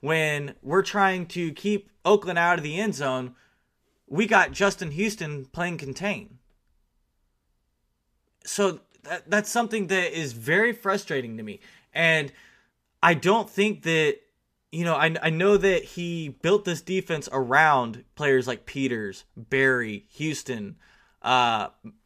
when we're trying to keep Oakland out of the end zone, we got Justin Houston playing contain. So that, that's something that is very frustrating to me, and i don't think that you know I, I know that he built this defense around players like peters barry houston uh,